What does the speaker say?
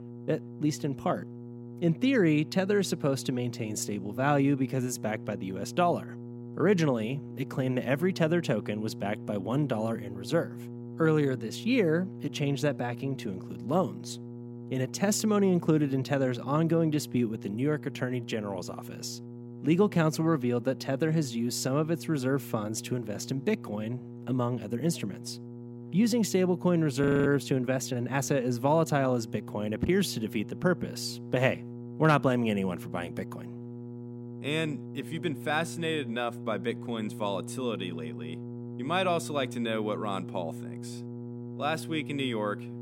at least in part. In theory, Tether is supposed to maintain stable value because it's backed by the US dollar. Originally, it claimed that every Tether token was backed by $1 in reserve. Earlier this year, it changed that backing to include loans. In a testimony included in Tether's ongoing dispute with the New York Attorney General's Office, legal counsel revealed that Tether has used some of its reserve funds to invest in Bitcoin, among other instruments. Using stablecoin reserves to invest in an asset as volatile as Bitcoin appears to defeat the purpose, but hey, we're not blaming anyone for buying Bitcoin. And if you've been fascinated enough by Bitcoin's volatility lately, you might also like to know what Ron Paul thinks. Last week in New York,